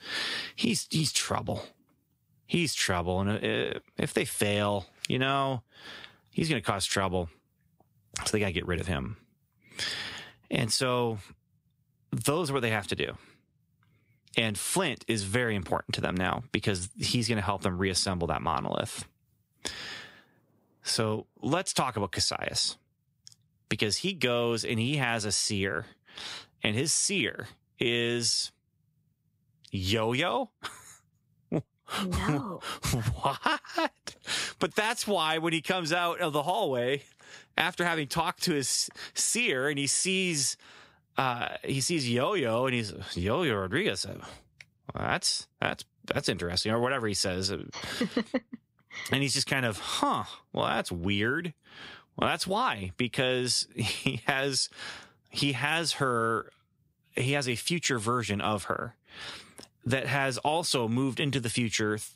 He's he's trouble. He's trouble, and if they fail, you know, he's going to cause trouble. So they got to get rid of him. And so, those are what they have to do. And Flint is very important to them now because he's going to help them reassemble that monolith. So let's talk about Cassius, because he goes and he has a seer, and his seer is. Yo yo, no what? But that's why when he comes out of the hallway, after having talked to his seer, and he sees, uh, he sees Yo Yo, and he's Yo Yo Rodriguez. That's that's that's interesting, or whatever he says. And he's just kind of, huh? Well, that's weird. Well, that's why because he has he has her, he has a future version of her. That has also moved into the future